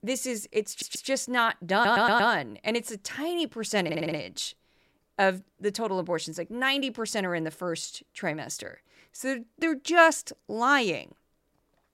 this is it's just not done. And it's a tiny percentage of the total abortions, like 90% are in the first trimester. So they're just lying.